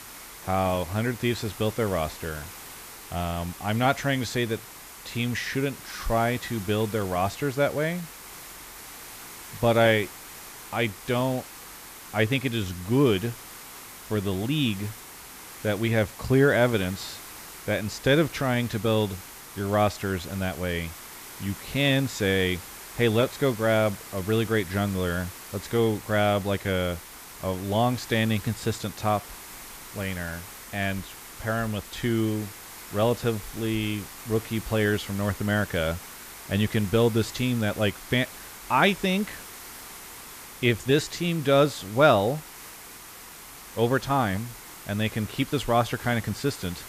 how 100 Thieves has built their roster, um, I'm not trying to say that teams shouldn't try to build their rosters that way. But I, I don't, I think it is good for the league that we have clear evidence that instead of trying to build your rosters in that way you can say hey let's go grab a really great jungler let's go grab like a, a long standing consistent top laner and pair him with two relatively rookie players from north america and you can build this team that like fan- i think if this team does well over time and they can keep this roster kind of consistent